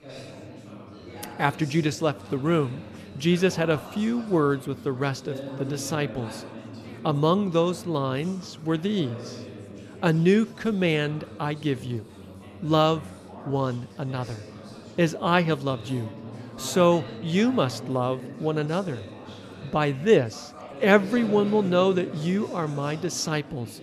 After Judas left the room, Jesus had a few words with the rest of the disciples. Among those lines were these A new command I give you love one another, as I have loved you. So you must love one another. By this, everyone will know that you are my disciples,